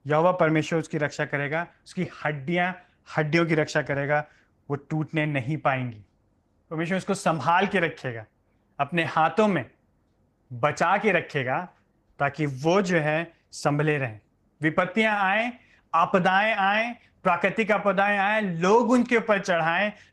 यह परमेश्वर उसकी रक्षा करेगा उसकी हड्डियाँ हड्डियों की रक्षा करेगा वो टूटने नहीं पाएंगी परमेश्वर उसको संभाल के रखेगा अपने हाथों में बचा के रखेगा ताकि वो जो है संभले रहें विपत्तियाँ आएँ आपदाएँ आएँ प्राकृतिक आपदाएं आएँ लोग उनके ऊपर चढ़ाएँ